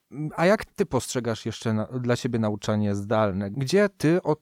A jak ty postrzegasz jeszcze na, dla siebie nauczanie zdalne? Gdzie ty